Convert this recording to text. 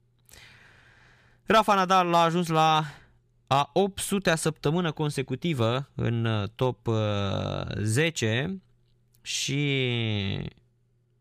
Rafa Nadal a ajuns la a 800-a săptămână consecutivă în top 10 și